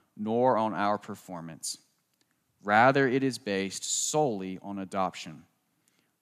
nor on our performance. Rather it is based solely on adoption.